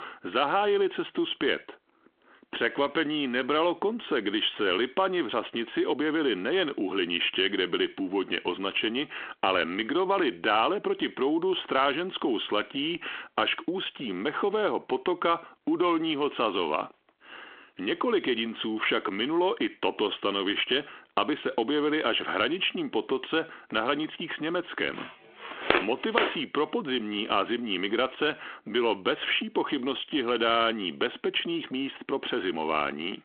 zahájili cestu zpět. Překvapení nebralo konce, když se lipani v řasnici objevili nejen u hliniště, kde byly původně označeni, ale migrovali dále proti proudu stráženskou slatí až k ústí mechového potoka u dolního Cazova. Několik jedinců však minulo i toto stanoviště, aby se objevili až v hraničním potoce na hranicích s Německem. Motivací pro podzimní a zimní migrace bylo bez vší pochybnosti hledání bezpečných míst pro přezimování.